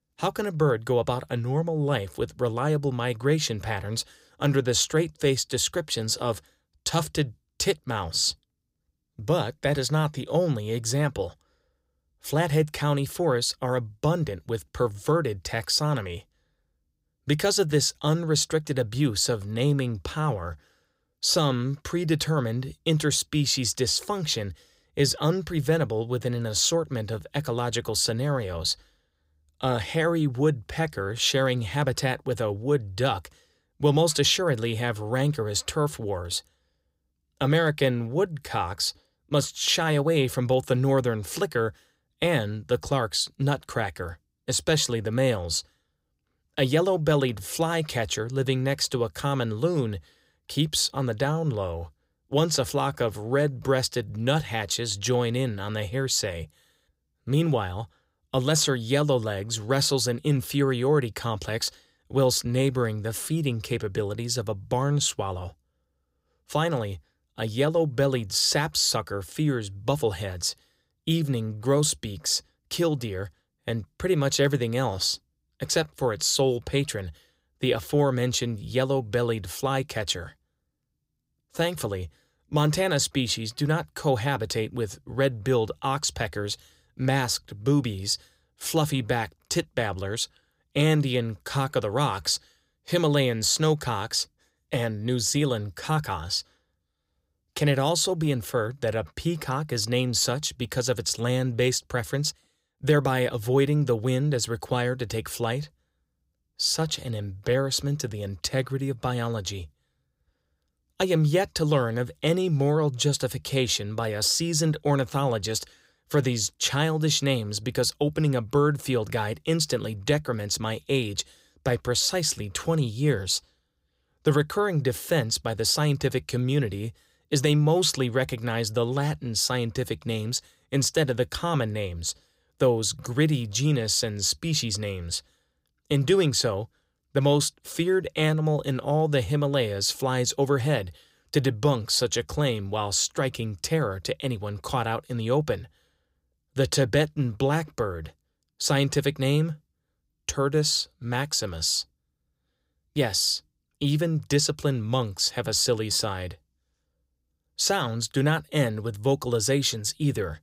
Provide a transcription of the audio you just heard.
How can a bird go about a normal life with reliable migration patterns under the straight faced descriptions of tufted titmouse? But that is not the only example. Flathead County forests are abundant with perverted taxonomy. Because of this unrestricted abuse of naming power, some predetermined interspecies dysfunction is unpreventable within an assortment of ecological scenarios. A hairy woodpecker sharing habitat with a wood duck will most assuredly have rancorous turf wars. American woodcocks must shy away from both the northern flicker and the Clark's nutcracker, especially the males. A yellow bellied flycatcher living next to a common loon keeps on the down low once a flock of red-breasted nuthatches join in on the hearsay meanwhile a lesser yellowlegs wrestles an inferiority complex whilst neighboring the feeding capabilities of a barn swallow finally a yellow-bellied sapsucker fears buffleheads evening grosbeaks killdeer and pretty much everything else except for its sole patron the aforementioned yellow-bellied flycatcher. Thankfully, Montana species do not cohabitate with red-billed oxpeckers, masked boobies, fluffy-backed tit-babblers, Andean cock of the rocks, Himalayan snowcocks, and New Zealand cockas. Can it also be inferred that a peacock is named such because of its land-based preference, thereby avoiding the wind as required to take flight? Such an embarrassment to the integrity of biology. I am yet to learn of any moral justification by a seasoned ornithologist for these childish names because opening a bird field guide instantly decrements my age by precisely twenty years. The recurring defense by the scientific community is they mostly recognize the Latin scientific names instead of the common names, those gritty genus and species names. In doing so, the most feared animal in all the Himalayas flies overhead to debunk such a claim while striking terror to anyone caught out in the open. The Tibetan blackbird. Scientific name? Turtus maximus. Yes, even disciplined monks have a silly side. Sounds do not end with vocalizations either.